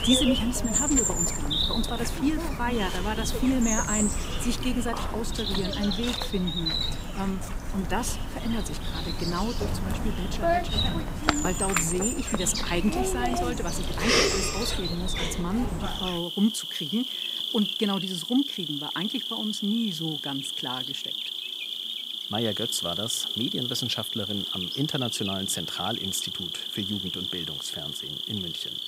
Diese Mechanismen haben wir bei uns gar nicht. Bei uns war das viel freier, da war das viel mehr ein sich gegenseitig austarieren, einen Weg finden. Ähm, und das verändert sich gerade, genau durch zum Beispiel Bachelor Bachelorette, weil dort sehe ich, wie das eigentlich sein sollte, was ich eigentlich alles ausgeben muss als Mann, um die Frau rumzukriegen. Und genau dieses Rumkriegen war eigentlich bei uns nie so ganz klar gesteckt. Maya Götz war das, Medienwissenschaftlerin am Internationalen Zentralinstitut für Jugend und Bildungsfernsehen in München.